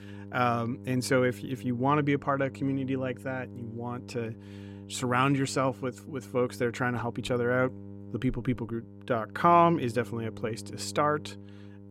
Um, and so if if you want to be a part of a community like that, you want to surround yourself with with folks that are trying to help each other out, thepeoplepeoplegroup.com group is definitely a place to start.